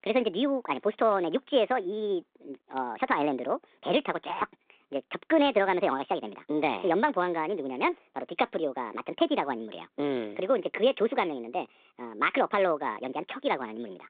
그래서 이제 뉴욕, 아니 보스턴의 육지에서 이 어, 셔터아일랜드로 배를 타고 쭉 접근에 들어가면서 영화가 시작이 됩니다. 네. 그 연방보안관이 누구냐면 바로 디카프리오가 맡은 테디라고 하는 인물이에요. 음. 그리고 이제 그의 조수가 한명 있는데 어, 마클 어팔로가 연기한 척이라고 하는 인물입니다.